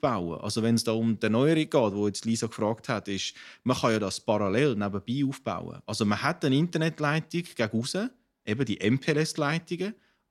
Also wenn es da um die Neuerung geht, die jetzt Lisa gefragt hat, ist, man kann ja das parallel nebenbei aufbauen. Also man hat eine Internetleitung gegen eben die MPLS-Leitungen,